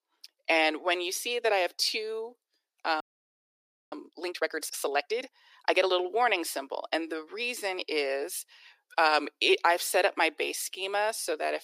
And when you see that I have two um, linked records selected, I get a little warning symbol. And the reason is um, I've set up my base schema so that